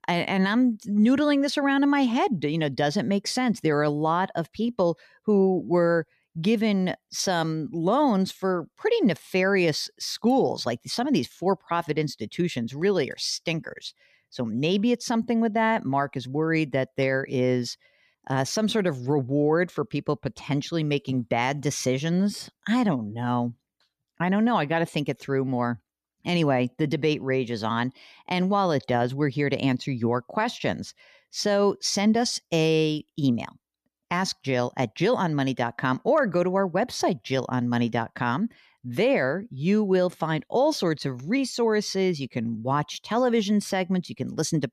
And, and I'm noodling this around in my head. You know, doesn't make sense. There are a lot of people who were given some loans for pretty nefarious schools, like some of these for-profit institutions. Really, are stinkers. So maybe it's something with that. Mark is worried that there is uh, some sort of reward for people potentially making bad decisions. I don't know. I don't know, I got to think it through more. Anyway, the debate rages on, and while it does, we're here to answer your questions. So, send us a email. Ask Jill at jillonmoney.com or go to our website jillonmoney.com. There, you will find all sorts of resources. You can watch television segments, you can listen to